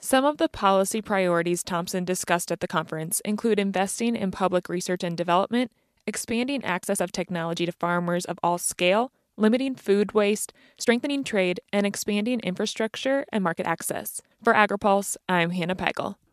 Some of the policy priorities Thompson discussed at the conference include investing in public research and development, expanding access of technology to farmers of all scale, limiting food waste strengthening trade and expanding infrastructure and market access for agripulse i'm hannah pegel.